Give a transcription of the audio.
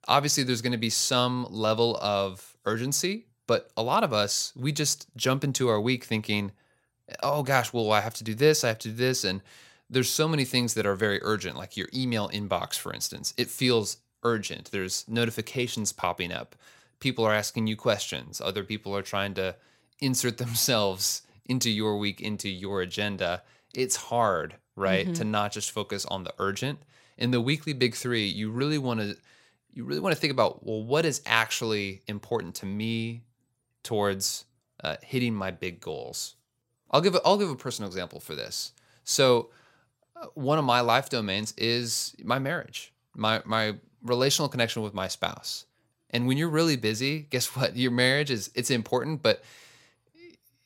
Obviously there's going to be some level of urgency, but a lot of us we just jump into our week thinking, "Oh gosh, well, I have to do this, I have to do this." And there's so many things that are very urgent, like your email inbox, for instance. It feels urgent. There's notifications popping up. People are asking you questions. Other people are trying to insert themselves into your week, into your agenda. It's hard, right, mm-hmm. to not just focus on the urgent. In the weekly big three, you really want to, you really want to think about, well, what is actually important to me towards uh, hitting my big goals. I'll give a, I'll give a personal example for this. So, one of my life domains is my marriage, my my relational connection with my spouse. And when you're really busy, guess what? Your marriage is it's important, but.